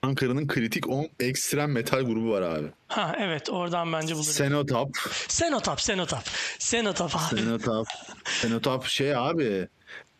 Ankara'nın kritik 10 ekstrem metal grubu var abi. Ha evet oradan bence bulurum. Senotap. Senotap, Senotap. Senotap abi. Senotap. Sen şey abi,